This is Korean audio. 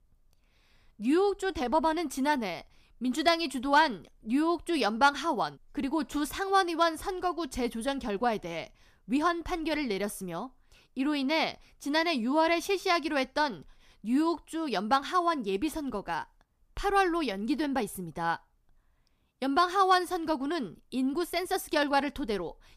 뉴욕주 대법원은 지난해 민주당이 주도한 뉴욕주 연방하원 그리고 주상원의원 선거구 재조정 결과에 대해 위헌 판결을 내렸으며 이로 인해 지난해 6월에 실시하기로 했던 뉴욕주 연방하원 예비선거가 8월로 연기된 바 있습니다. 연방하원 선거구는 인구 센서스 결과를 토대로